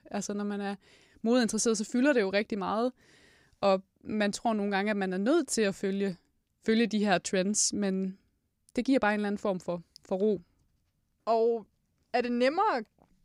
Altså, når man er modinteresseret, så fylder det jo rigtig meget. Og man tror nogle gange, at man er nødt til at følge, følge de her trends, men det giver bare en eller anden form for, for ro. Og er det nemmere at